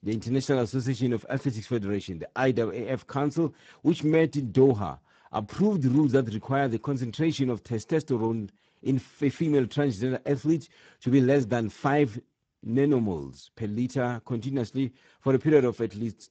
The International Association of Athletics Federation, the IAAF Council, which met in Doha, Approved rules that require the concentration of testosterone in a female transgender athletes to be less than five nanomoles per liter continuously for a period of at least